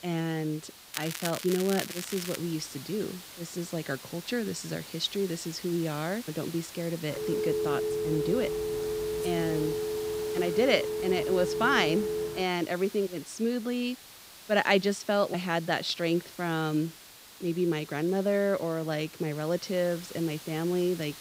and I felt you know what this is what we used to do. This is like our culture. This is our history. This is who we are. Don't be scared of it. Think good thoughts and do it, and and I did it, and it was fine, and everything went smoothly but i just felt i had that strength from maybe my grandmother or like my relatives and my family